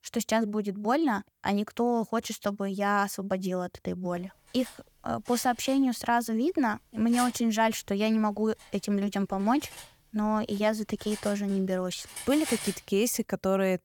что сейчас будет больно, а никто хочет, чтобы я освободила от этой боли их э, по сообщению сразу видно. Мне очень жаль, что я не могу этим людям помочь, но я за такие тоже не берусь. Были какие-то кейсы, которые